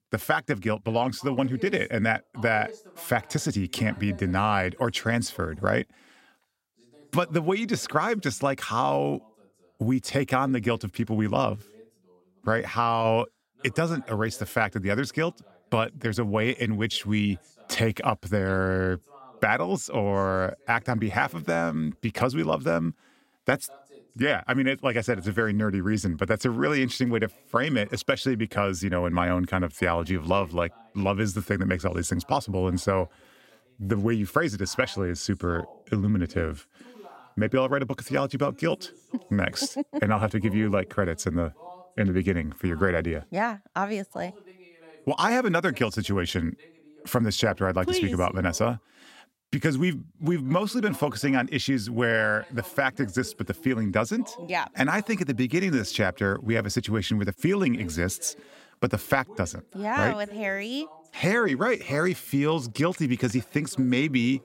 the fact of guilt belongs to the one who did it and that, that facticity can't be denied or transferred. right. but the way you describe just like how we take on the guilt of people we love right how it doesn't erase the fact of the other's guilt but there's a way in which we take up their battles or act on behalf of them because we love them that's yeah i mean it, like i said it's a very nerdy reason but that's a really interesting way to frame it especially because you know in my own kind of theology of love like love is the thing that makes all these things possible and so the way you phrase it especially is super illuminative maybe i'll write a book of theology about guilt next and i'll have to give you like credits in the in the beginning, for your great idea, yeah, obviously. Well, I have another guilt situation from this chapter. I'd like Please. to speak about Vanessa because we've we've mostly been focusing on issues where the fact exists but the feeling doesn't. Yeah, and I think at the beginning of this chapter, we have a situation where the feeling exists but the fact doesn't. Yeah, right? with Harry. Harry, right? Harry feels guilty because he thinks maybe